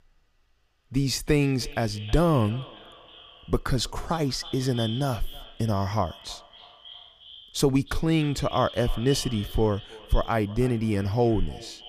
these things as dung because Christ isn't enough in our hearts. So we cling to our ethnicity for for identity and wholeness.